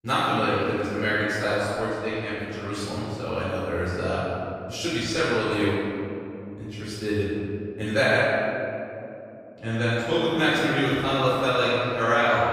not familiar with it, it's an American-style sports day camp in Jerusalem. So I know there's uh, there should be several of you interested in that. And then Tova Connects interview with Hanala LaFelleg harel